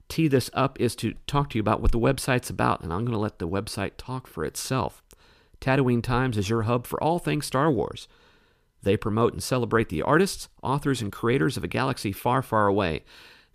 tee this up is to talk to you about what the website's about, and I'm going to let the website talk for itself. Tatooine Times is your hub for all things Star Wars. They promote and celebrate the artists, authors, and creators of a galaxy far, far away.